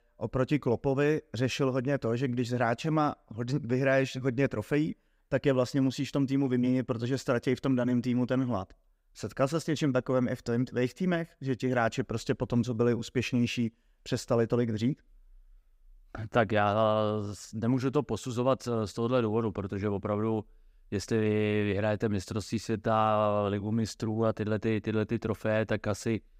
oproti Klopovi řešil hodně to, že když s hráčem vyhraješ hodně trofejí, tak je vlastně musíš tom týmu vyměnit, protože ztratí v tom daném týmu ten hlad. Setkal se s něčím takovým i v tvých tým týmech, že ti hráči prostě tom, co byli úspěšnější, přestali tolik dřít? Tak já nemůžu to posuzovat z tohohle důvodu, protože opravdu jestli vyhrájete mistrovství světa, ligu mistrů a tyhle ty, tyhle, ty, trofé, tak asi